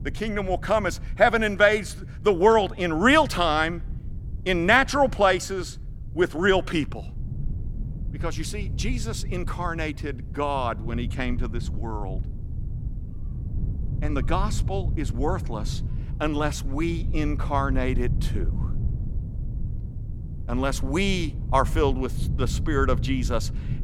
The kingdom will come as heaven invades the world in real time, in natural places, with real people. Because you see, Jesus incarnated God when he came to this world. And the gospel is worthless unless we incarnate it too. Unless we are filled with the Spirit of Jesus